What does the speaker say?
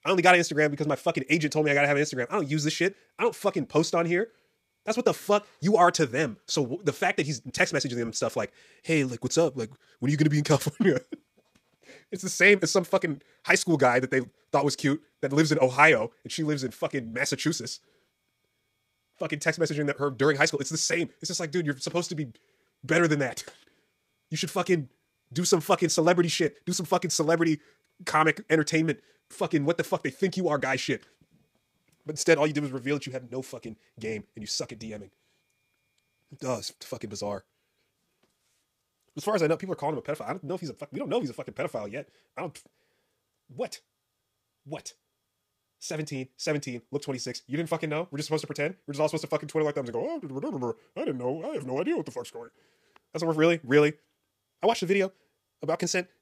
I only got an Instagram because my fucking agent told me I gotta have an Instagram. I don't use this shit. I don't fucking post on here. That's what the fuck you are to them so the fact that he's text messaging them stuff like hey like what's up like when are you going to be in california it's the same as some fucking high school guy that they thought was cute that lives in ohio and she lives in fucking massachusetts fucking text messaging that her during high school it's the same it's just like dude you're supposed to be better than that you should fucking do some fucking celebrity shit. Do some fucking celebrity comic entertainment. Fucking what the fuck they think you are, guy? Shit. But instead, all you did was reveal that you have no fucking game and you suck at DMing. duh oh, it's fucking bizarre. As far as I know, people are calling him a pedophile. I don't know if he's a fuck. We don't know if he's a fucking pedophile yet. I don't. What? What? 17, 17, look 26. You didn't fucking know? We're just supposed to pretend. We're just all supposed to fucking twitter like thumbs and go, oh, I didn't know. I have no idea what the fuck's going on. That's what we're really, really. I watched a video about consent.